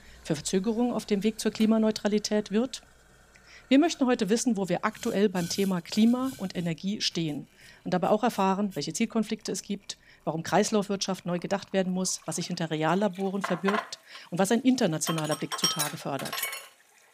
für Verzögerungen auf dem Weg zur Klimaneutralität wird? Wir möchten heute wissen, wo wir aktuell beim Thema Klima und Energie stehen und dabei auch erfahren, welche Zielkonflikte es gibt, warum Kreislaufwirtschaft neu gedacht werden muss, was sich hinter Reallaboren verbirgt und was ein internationaler Blick zutage fördert.